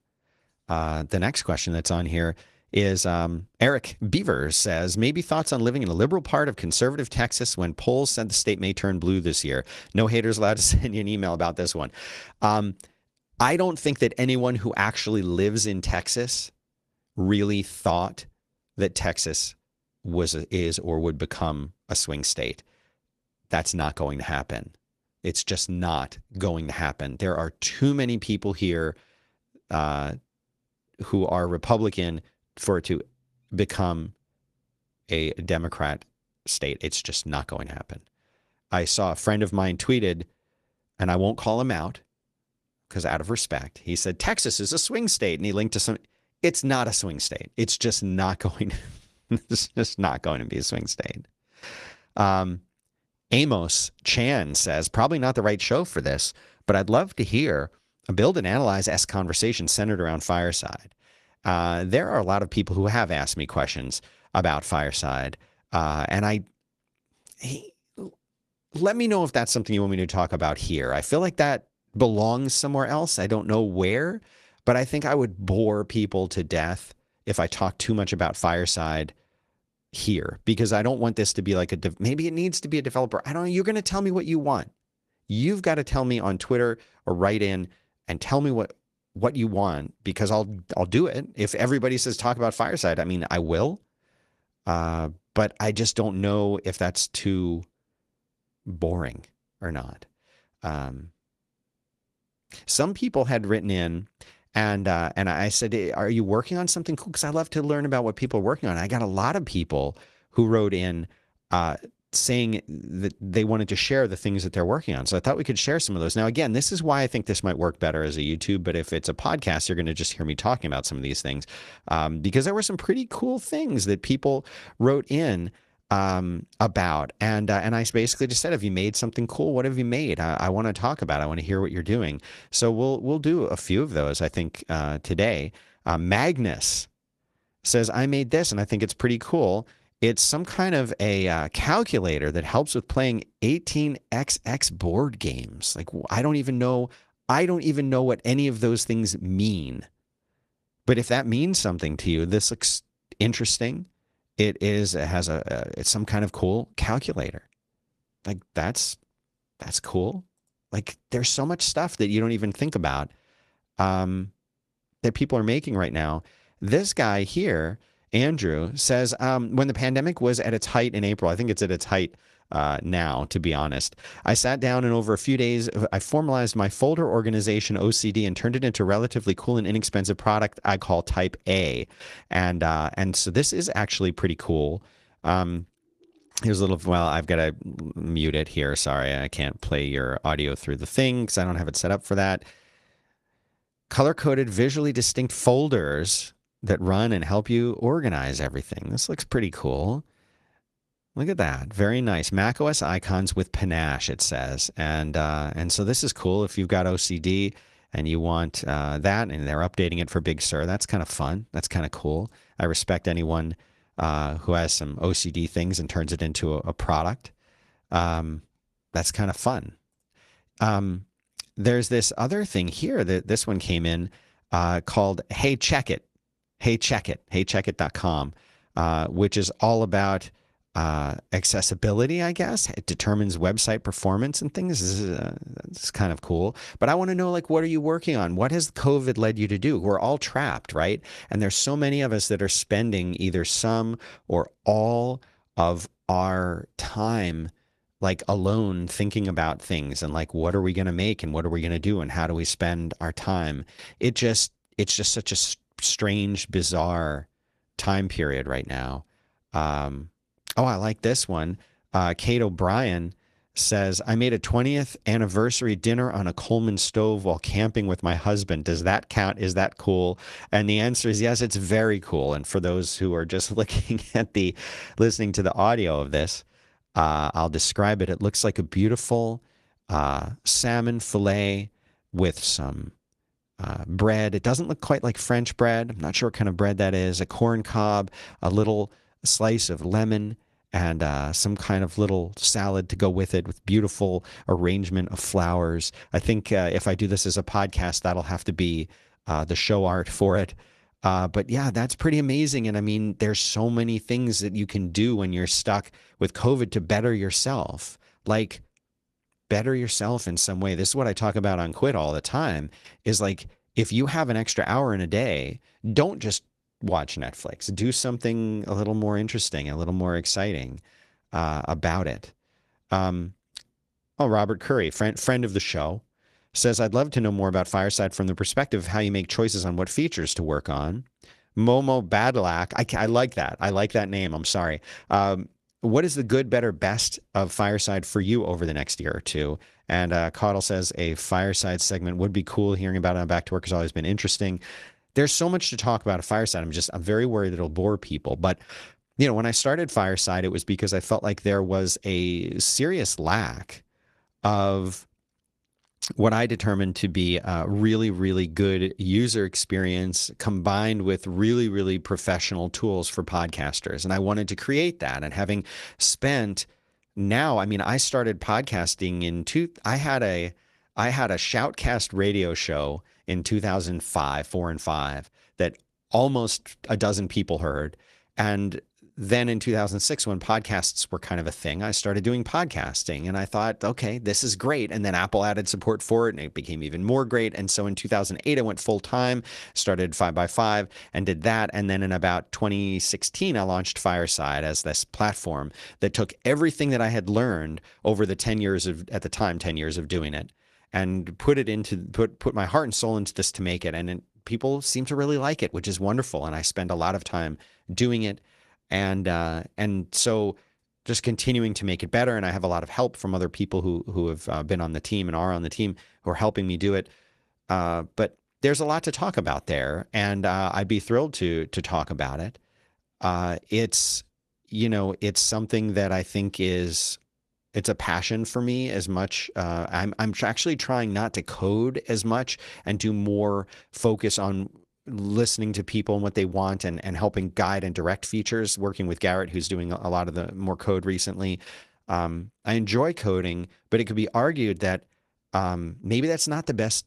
Uh, the next question that's on here. Is um, Eric Beaver says maybe thoughts on living in a liberal part of conservative Texas when polls said the state may turn blue this year. No haters allowed to send you an email about this one. Um, I don't think that anyone who actually lives in Texas really thought that Texas was is or would become a swing state. That's not going to happen. It's just not going to happen. There are too many people here uh, who are Republican for it to become a democrat state it's just not going to happen i saw a friend of mine tweeted and i won't call him out because out of respect he said texas is a swing state and he linked to some it's not a swing state it's just not going to, it's just not going to be a swing state um, amos chan says probably not the right show for this but i'd love to hear a build and analyze s conversation centered around fireside uh, there are a lot of people who have asked me questions about Fireside. Uh, and I, he, let me know if that's something you want me to talk about here. I feel like that belongs somewhere else. I don't know where, but I think I would bore people to death if I talk too much about Fireside here because I don't want this to be like a, de- maybe it needs to be a developer. I don't, know. you're going to tell me what you want. You've got to tell me on Twitter or write in and tell me what what you want because I'll I'll do it. If everybody says talk about fireside, I mean I will. Uh, but I just don't know if that's too boring or not. Um some people had written in and uh and I said, hey, are you working on something cool? Because I love to learn about what people are working on. I got a lot of people who wrote in uh saying that they wanted to share the things that they're working on. so I thought we could share some of those. now again, this is why I think this might work better as a YouTube, but if it's a podcast, you're going to just hear me talking about some of these things um, because there were some pretty cool things that people wrote in um, about and uh, and I basically just said, have you made something cool? what have you made? I, I want to talk about it. I want to hear what you're doing. So we'll we'll do a few of those I think uh, today. Uh, Magnus says, I made this and I think it's pretty cool. It's some kind of a uh, calculator that helps with playing 18xx board games. Like, I don't even know. I don't even know what any of those things mean. But if that means something to you, this looks interesting. It is, it has a, a, it's some kind of cool calculator. Like, that's, that's cool. Like, there's so much stuff that you don't even think about um, that people are making right now. This guy here, Andrew says, um, when the pandemic was at its height in April, I think it's at its height uh, now, to be honest. I sat down and over a few days, I formalized my folder organization OCD and turned it into a relatively cool and inexpensive product I call Type A. And, uh, and so this is actually pretty cool. Um, here's a little, well, I've got to mute it here. Sorry, I can't play your audio through the thing because I don't have it set up for that. Color coded visually distinct folders that run and help you organize everything this looks pretty cool look at that very nice mac os icons with panache it says and, uh, and so this is cool if you've got ocd and you want uh, that and they're updating it for big sur that's kind of fun that's kind of cool i respect anyone uh, who has some ocd things and turns it into a, a product um, that's kind of fun um, there's this other thing here that this one came in uh, called hey check it hey check it hey, check it.com uh, which is all about uh, accessibility i guess it determines website performance and things it's kind of cool but i want to know like what are you working on what has covid led you to do we're all trapped right and there's so many of us that are spending either some or all of our time like alone thinking about things and like what are we going to make and what are we going to do and how do we spend our time it just it's just such a strange bizarre time period right now um, oh i like this one uh, kate o'brien says i made a 20th anniversary dinner on a coleman stove while camping with my husband does that count is that cool and the answer is yes it's very cool and for those who are just looking at the listening to the audio of this uh, i'll describe it it looks like a beautiful uh, salmon fillet with some uh, bread it doesn't look quite like french bread i'm not sure what kind of bread that is a corn cob a little slice of lemon and uh, some kind of little salad to go with it with beautiful arrangement of flowers i think uh, if i do this as a podcast that'll have to be uh, the show art for it uh, but yeah that's pretty amazing and i mean there's so many things that you can do when you're stuck with covid to better yourself like better yourself in some way. This is what I talk about on Quit all the time is like if you have an extra hour in a day, don't just watch Netflix. Do something a little more interesting, a little more exciting uh, about it. Um, oh Robert Curry, friend friend of the show, says I'd love to know more about Fireside from the perspective of how you make choices on what features to work on. Momo Badlack, I I like that. I like that name. I'm sorry. Um what is the good, better, best of Fireside for you over the next year or two? And uh, Cottle says a Fireside segment would be cool hearing about it on Back to Work has always been interesting. There's so much to talk about a Fireside. I'm just, I'm very worried that it'll bore people. But, you know, when I started Fireside, it was because I felt like there was a serious lack of, what i determined to be a really really good user experience combined with really really professional tools for podcasters and i wanted to create that and having spent now i mean i started podcasting in 2 i had a i had a shoutcast radio show in 2005 4 and 5 that almost a dozen people heard and then in 2006, when podcasts were kind of a thing, I started doing podcasting and I thought, okay, this is great. And then Apple added support for it and it became even more great. And so in 2008, I went full time, started five by five and did that. And then in about 2016, I launched Fireside as this platform that took everything that I had learned over the 10 years of at the time, 10 years of doing it and put it into, put, put my heart and soul into this to make it. And it People seem to really like it, which is wonderful, and I spend a lot of time doing it, and uh, and so just continuing to make it better. And I have a lot of help from other people who who have been on the team and are on the team who are helping me do it. Uh, but there's a lot to talk about there, and uh, I'd be thrilled to to talk about it. Uh, it's you know it's something that I think is. It's a passion for me as much.'m uh, I'm, I'm actually trying not to code as much and do more focus on listening to people and what they want and, and helping guide and direct features working with Garrett, who's doing a lot of the more code recently. Um, I enjoy coding, but it could be argued that um, maybe that's not the best